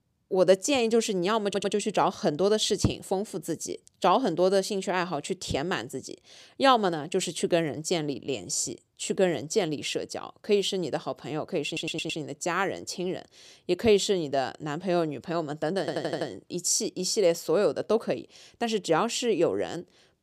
，我的建议就是：你要么就去找很多的事情丰富自己，找很多的兴趣爱好去填满自己；要么呢，就是去跟人建立联系。去跟人建立社交，可以是你的好朋友，可以是你的家人、亲人，也可以是你的男朋友、女朋友们等等一系一系列所有的都可以。但是只要是有人